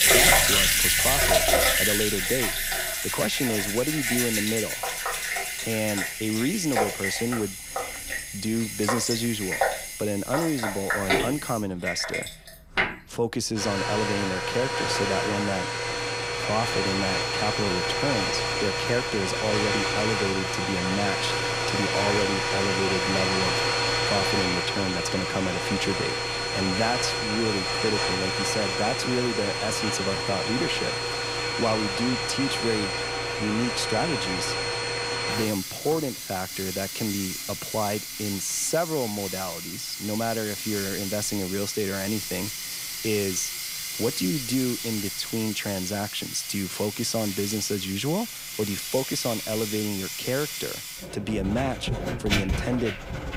back to us plus profit at a later date. The question is, what do we do in the middle? And a reasonable person would do business as usual, but an unreasonable or an uncommon investor focuses on elevating their character so that when that Profit and that capital returns, their character is already elevated to be a match to the already elevated level of profit and return that's going to come at a future date. And that's really critical. Like you said, that's really the essence of our thought leadership. While we do teach very unique strategies, the important factor that can be applied in several modalities, no matter if you're investing in real estate or anything, is. What do you do in between transactions? Do you focus on business as usual or do you focus on elevating your character to be a match for the intended